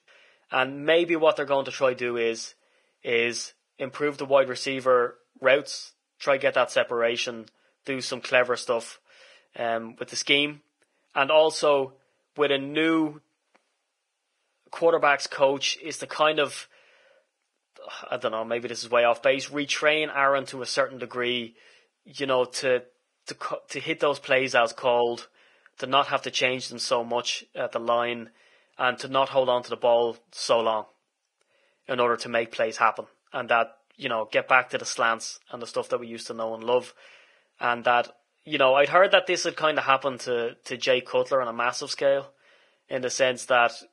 and maybe what they're going to try to do is is improve the wide receiver routes. Try to get that separation. Do some clever stuff. um, With the scheme. And also. With a new. Quarterbacks coach. Is to kind of. I don't know. Maybe this is way off base. Retrain Aaron to a certain degree. You know. To. To to hit those plays as called. To not have to change them so much. At the line. And to not hold on to the ball. So long. In order to make plays happen. And that you know get back to the slants and the stuff that we used to know and love and that you know i'd heard that this had kind of happened to to jay cutler on a massive scale in the sense that